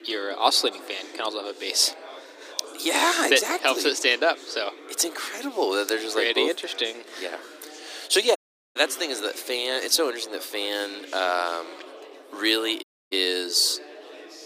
you oscillating fan. Can also have a base. Yeah, exactly. That helps it stand up. So it's incredible that there's just Pretty like both, interesting. Yeah. So yeah, that's the thing is that fan. It's so interesting that fan. um really is